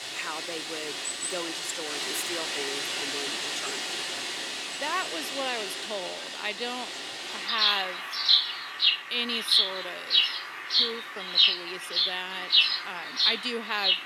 how they would go into stores and steal things and then return them. That was what I was told. I don't have any sort of. Proof from the police of that. Um, I do have